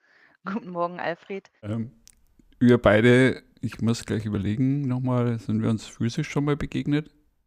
Guten Morgen, Alfred. Ähm, Ihr beide, ich muss gleich überlegen, nochmal sind wir uns physisch schon mal begegnet?